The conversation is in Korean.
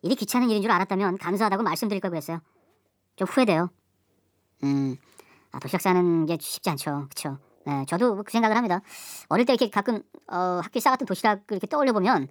일이 귀찮은 일인 줄 알았다면 감사하다고 말씀드릴 걸 그랬어요. 좀 후회돼요. 음, 아 도시락 싸는 게 쉽지 않죠. 그쵸. 네, 예, 저도 그 생각을 합니다. 어릴 때 이렇게 가끔, 어, 학교에 싸갔던 도시락을 이렇게 떠올려보면,